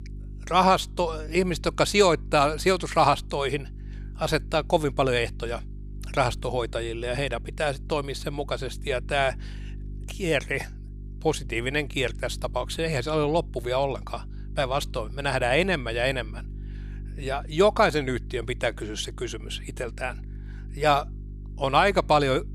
rahasto, ihmiset, jotka sijoittaa sijoitusrahastoihin, Asettaa kovin paljon ehtoja rahastohoitajille ja heidän pitää sitten toimia sen mukaisesti. Ja tämä kierri, positiivinen kierri tässä tapauksessa, eihän se ole loppuvia ollenkaan. Päinvastoin, me nähdään enemmän ja enemmän. Ja jokaisen yhtiön pitää kysyä se kysymys itseltään. Ja on aika paljon